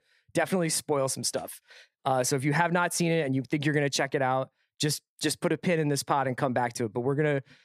definitely spoil some stuff uh, so if you have not seen it and you think you're going to check it out just just put a pin in this pod and come back to it but we're going to